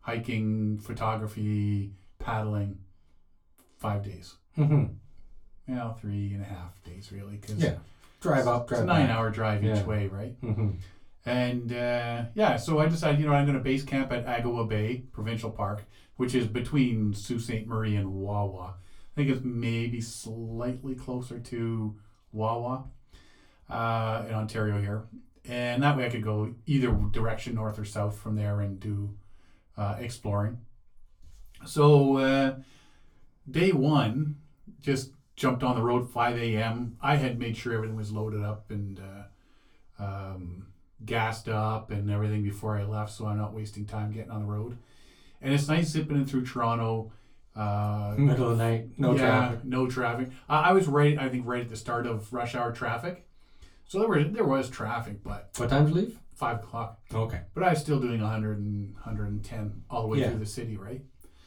hiking photography paddling five days mm-hmm well, three and a half days, really. Yeah. Drive up, it's, drive up. It's a back. nine hour drive yeah. each way, right? Mm-hmm. And uh, yeah, so I decided, you know, I'm going to base camp at Agawa Bay Provincial Park, which is between Sault Saint Marie and Wawa. I think it's maybe slightly closer to Wawa uh, in Ontario here. And that way I could go either direction north or south from there and do uh, exploring. So uh, day one, just. Jumped on the road 5 a.m. I had made sure everything was loaded up and uh, um, gassed up and everything before I left, so I'm not wasting time getting on the road. And it's nice zipping in through Toronto. Uh, Middle of the night, no yeah, traffic. No traffic. I, I was right, I think, right at the start of rush hour traffic. So there, were, there was traffic, but. What time did you leave? Five o'clock. Okay. But I was still doing 100 and 110 all the way yeah. through the city, right?